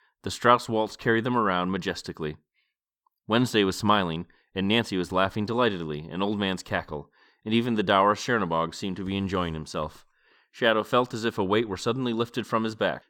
The Strauss Waltz carried them around majestically. Wednesday was smiling and Nancy was laughing delightedly, an old man's cackle, and even the dour Chernobog seemed to be enjoying himself. Shadow felt as if a weight were suddenly lifted from his back.